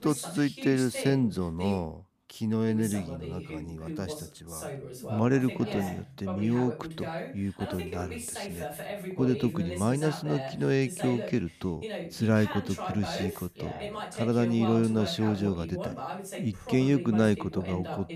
と続いている先祖の木のエネルギーの中に私たちは生まれることによって身を置くということになるんですねここで特にマイナスの木の影響を受けると辛いこと苦しいこと体にいろいろな症状が出たり一見良くないことが起こ